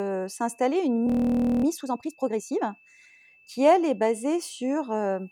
s'installer une mise sous-emprise progressive qui, elle, est basée sur euh,